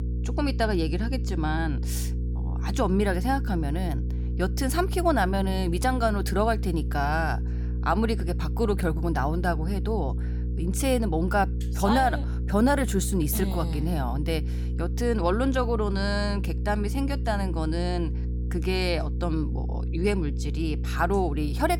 조금 이따가 얘기를 하겠지만 어~ 아주 엄밀하게 생각하면은 여튼 삼키고 나면은 위장관으로 들어갈 테니까 아무리 그게 밖으로 결국은 나온다고 해도 인체에는 뭔가 변화 변화를 줄 수는 있을 것 같긴 해요. 근데 여튼 원론적으로는 객담이 생겼다는 거는 그게 어떤 뭐 유해 물질이 바로 우리